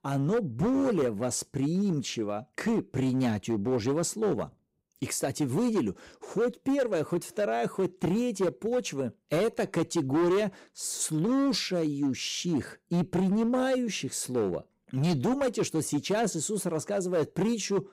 оно более восприимчиво к принятию Божьего Слова. И, кстати, выделю, хоть первая, хоть вторая, хоть третья почвы ⁇ это категория слушающих и принимающих Слово. Не думайте, что сейчас Иисус рассказывает притчу